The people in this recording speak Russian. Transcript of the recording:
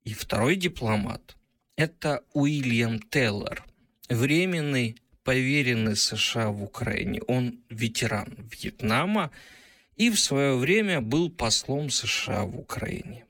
и второй дипломат это Уильям Тейлор, временный поверенный США в Украине. Он ветеран Вьетнама и в свое время был послом США в Украине.